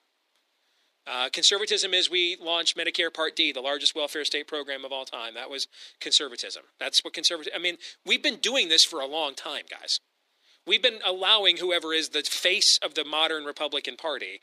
Uh, conservatism is we launched medicare part d the largest welfare state program of all time that was conservatism that's what conservatism i mean we've been doing this for a long time guys we've been allowing whoever is the face of the modern republican party